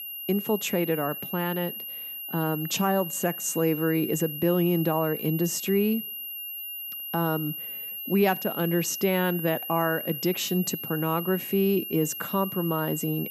infiltrated our planet. Um, child sex slavery is a billion dollar industry. Um we have to understand that our addiction to pornography is compromising